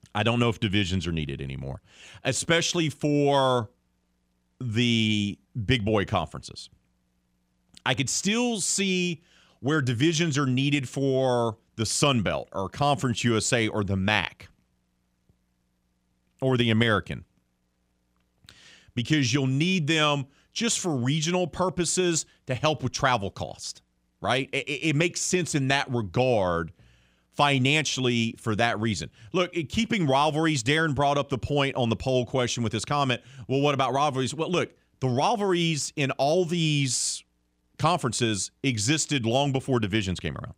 I don't know if divisions are needed anymore, especially for the big boy conferences. I could still see where divisions are needed for the Sun Belt or Conference USA or the MAC or the American, because you'll need them just for regional purposes to help with travel cost. Right? It, it makes sense in that regard. Financially, for that reason. Look, keeping rivalries. Darren brought up the point on the poll question with his comment. Well, what about rivalries? Well, look, the rivalries in all these conferences existed long before divisions came around.